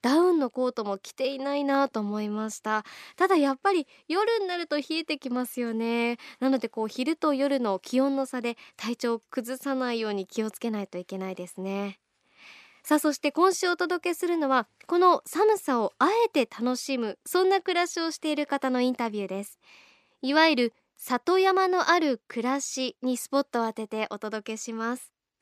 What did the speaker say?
ダウンのコートも着ていないなと思いました。ただやっぱり夜になると冷えてきますよね。なのでこう昼と夜の気温の差で体調を崩さないように気をつけないといけないですね。さあそして今週お届けするのは、この寒さをあえて楽しむ、そんな暮らしをしている方のインタビューです。いわゆる里山のある暮らしにスポットを当ててお届けします。